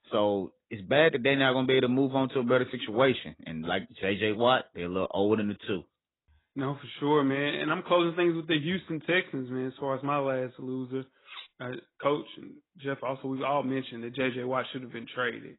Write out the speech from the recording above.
So it's bad that they're not going to be able to move on to a better situation. And like J.J. Watt, they're a little older than the two. No, for sure, man. And I'm closing things with the Houston Texans, man, as far as my last loser. Uh, Coach and Jeff also, we've all mentioned that J.J. Watt should have been traded.